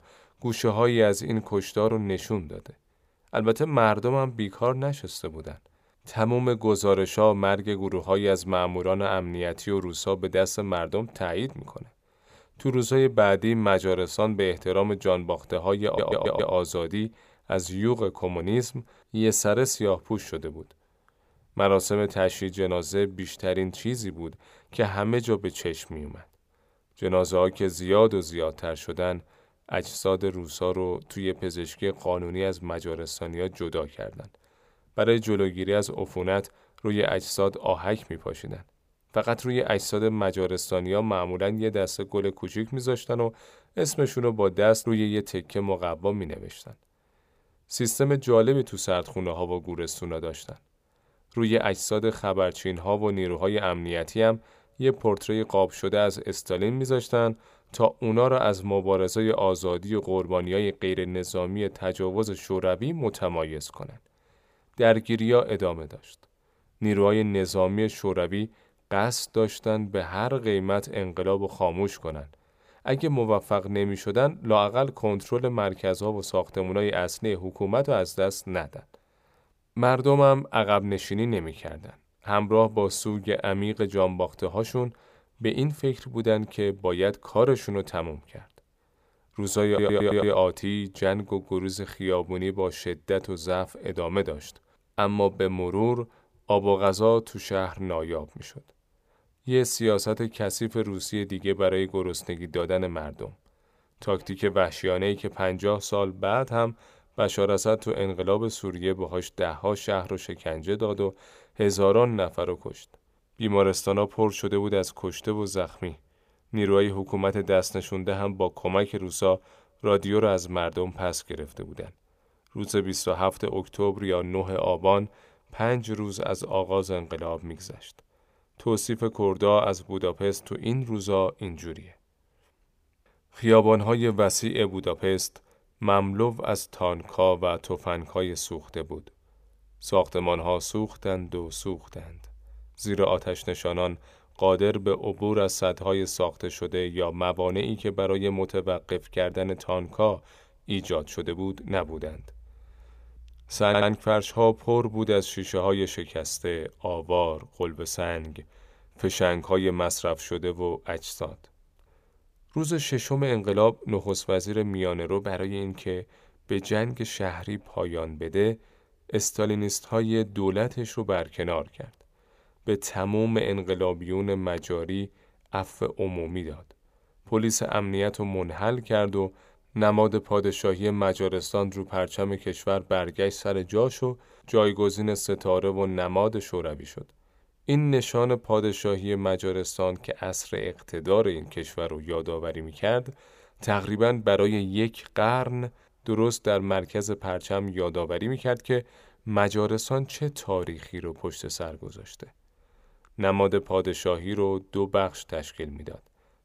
گوشههایی از این کشتار رو نشون داده. البته مردمم بیکار نشسته بودند. تموم گزارش ها مرگ گروه های از معموران امنیتی و روسا به دست مردم تایید میکنه. تو روزهای بعدی مجارستان به احترام جانباخته های آزادی از یوغ کمونیسم یه سر سیاه پوش شده بود. مراسم تشییع جنازه بیشترین چیزی بود که همه جا به چشم می اومد. جنازه ها که زیاد و زیادتر شدن، اجساد روسا رو توی پزشکی قانونی از مجارستانیا جدا کردند. برای جلوگیری از عفونت روی اجساد آهک می پاشیدن. فقط روی اجساد مجارستانی ها معمولا یه دست گل کوچیک می زاشتن و اسمشون رو با دست روی یه تکه مقبا می نوشتن. سیستم جالبی تو سردخونه ها و گورستون ها داشتن. روی اجساد خبرچین ها و نیروهای امنیتی هم یه پرتره قاب شده از استالین می زاشتن تا اونا را از مبارزه آزادی و قربانی های غیر نظامی تجاوز شوروی متمایز کنند. درگیریا ادامه داشت. نیروهای نظامی شوروی قصد داشتند به هر قیمت انقلاب و خاموش کنند. اگه موفق نمی شدن، لاقل کنترل مرکزها و ساختمون های اصلی حکومت رو از دست ندن. مردمم هم عقب نشینی نمی کردن. همراه با سوگ عمیق جانباخته هاشون به این فکر بودند که باید کارشون رو تموم کرد. روزهای آتی جنگ و گروز خیابونی با شدت و ضعف ادامه داشت اما به مرور آب و غذا تو شهر نایاب میشد. یه سیاست کثیف روسی دیگه برای گرسنگی دادن مردم. تاکتیک وحشیانه ای که 50 سال بعد هم بشار اسد تو انقلاب سوریه باهاش دهها شهر رو شکنجه داد و هزاران نفر رو کشت. بیمارستان ها پر شده بود از کشته و زخمی. نیروهای حکومت دست نشونده هم با کمک روسا رادیو رو از مردم پس گرفته بودند. روز 27 اکتبر یا 9 آبان پنج روز از آغاز انقلاب میگذشت. توصیف کردا از بوداپست تو این روزا خیابان خیابانهای وسیع بوداپست مملو از تانکا و توفنکای سوخته بود. ساختمانها سوختند و سوختند. زیر آتش نشانان قادر به عبور از سدهای ساخته شده یا موانعی که برای متوقف کردن تانکا ایجاد شده بود نبودند. سنگ فرش ها پر بود از شیشه های شکسته، آوار، قلب سنگ، فشنگ های مصرف شده و اجساد. روز ششم انقلاب نخست وزیر میانه رو برای اینکه به جنگ شهری پایان بده، استالینیست های دولتش رو برکنار کرد. به تمام انقلابیون مجاری عفو عمومی داد. پلیس امنیت رو منحل کرد و نماد پادشاهی مجارستان رو پرچم کشور برگشت سر جاش و جایگزین ستاره و نماد شوروی شد. این نشان پادشاهی مجارستان که اثر اقتدار این کشور رو یادآوری می کرد، تقریبا برای یک قرن درست در مرکز پرچم یادآوری میکرد که مجارستان چه تاریخی رو پشت سر گذاشته. نماد پادشاهی رو دو بخش تشکیل میداد.